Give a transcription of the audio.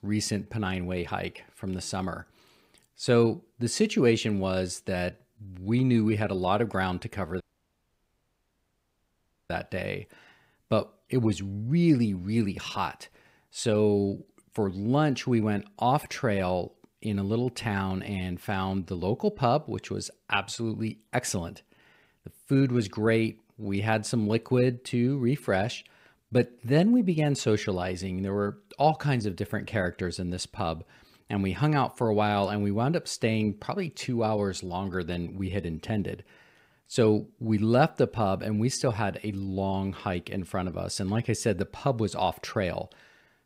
recent Penine Way hike from the summer. So the situation was that we knew we had a lot of ground to cover that day, but it was really, really hot. So for lunch we went off trail in a little town and found the local pub, which was absolutely excellent. The food was great. We had some liquid to refresh, but then we began socializing. There were all kinds of different characters in this pub, and we hung out for a while and we wound up staying probably two hours longer than we had intended. So we left the pub and we still had a long hike in front of us. And like I said, the pub was off trail.